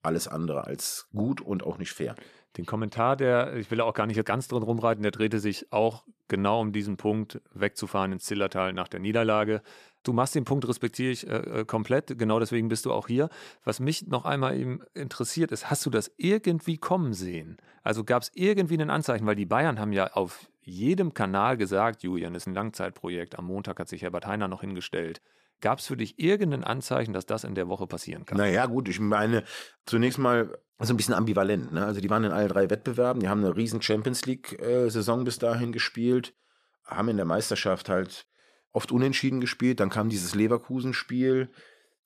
alles andere als gut und auch nicht fair. Den Kommentar, der, ich will auch gar nicht ganz drin rumreiten, der drehte sich auch genau um diesen Punkt, wegzufahren ins Zillertal nach der Niederlage. Du machst den Punkt, respektiere ich äh, komplett. Genau deswegen bist du auch hier. Was mich noch einmal eben interessiert ist, hast du das irgendwie kommen sehen? Also gab es irgendwie einen Anzeichen, weil die Bayern haben ja auf. Jedem Kanal gesagt, Julian, ist ein Langzeitprojekt, am Montag hat sich Herbert Heiner noch hingestellt. Gab es für dich irgendein Anzeichen, dass das in der Woche passieren kann? Naja, gut, ich meine zunächst mal so ein bisschen ambivalent, ne? Also die waren in allen drei Wettbewerben, die haben eine riesen Champions-League-Saison äh, bis dahin gespielt, haben in der Meisterschaft halt oft unentschieden gespielt, dann kam dieses Leverkusen-Spiel